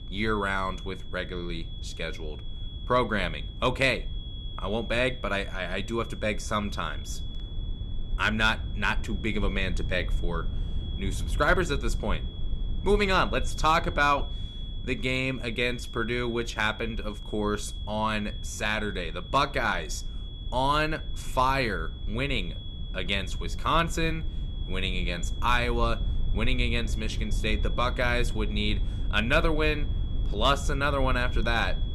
year round with regularly scheduled programming okay I won't beg, but I, I I do have to beg sometimes. I'm not, not too big of a man to beg for new subscribers at this point. Moving on, let's talk about the game against Purdue, which happened, of course, on Saturday. The Buckeyes on fire, winning against Wisconsin, winning against Iowa, winning against Michigan State. The Buckeyes would need another win plus another one after that